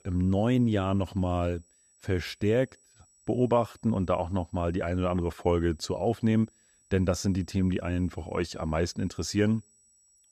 im neuen Jahr noch mal verstärkt beobachten und da auch noch mal die eine oder andere Folge zu aufnehmen, denn das sind die Themen, die einfach euch am meisten interessieren.